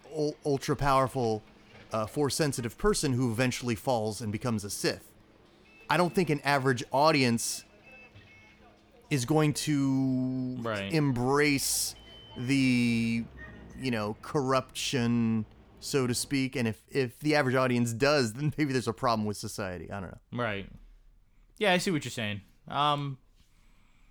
u- ultra-powerful, uh, force-sensitive person who eventually falls and becomes a Sith. I don't think an average audience is going to right. embrace the you know corruption so to speak and if if the average audience does then maybe there's a problem with society i don't know right yeah i see what you're saying um